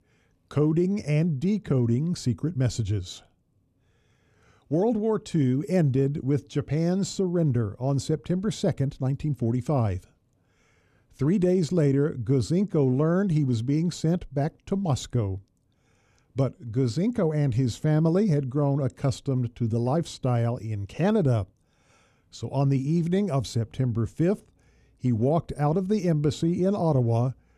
coding and decoding secret messages. World War II ended with Japan's surrender on September 2, 1945. Three days later, Gozinko learned he was being sent back to Moscow, but Guzinko and his family had grown accustomed to the lifestyle in Canada. So on the evening of September 5th, he walked out of the embassy in Ottawa